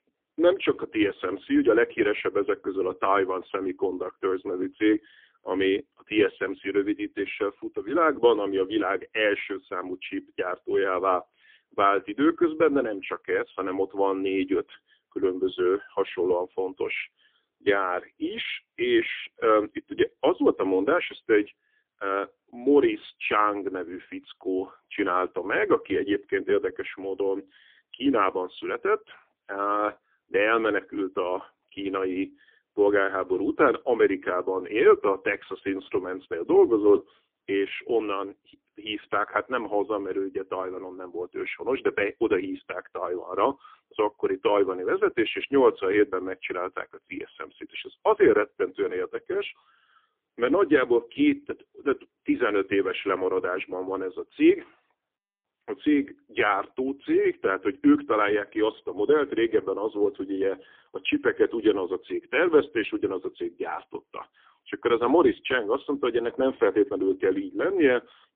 nem csak a TSMC, ugye a leghíresebb ezek közül a Taiwan Semiconductors nevű cég, ami a TSMC rövidítéssel fut a világban, ami a világ első számú csíp gyártójává vált időközben, de nem csak ez, hanem ott van négy-öt különböző hasonlóan fontos gyár is. És e, itt ugye az volt a mondás, ezt egy Morris Chang nevű fickó csinálta meg, aki egyébként érdekes módon Kínában született, de elmenekült a kínai polgárháború után Amerikában élt, a Texas Instruments-nél dolgozott, és onnan hívták, hát nem haza, mert ugye Tajvanon nem volt őshonos, de be, oda hívták Tajvanra az akkori tajvani vezetés, és 87-ben megcsinálták a csm t És ez azért rettentően érdekes, mert nagyjából két, tehát 15 éves lemaradásban van ez a cég, a cég gyártó cég, tehát, hogy ők találják ki azt a modellt, régebben az volt, hogy ugye a csipeket ugyanaz a cég tervezte, és ugyanaz a cég gyártotta. És akkor ez a Morris Chang azt mondta, hogy ennek nem feltétlenül kell így lennie,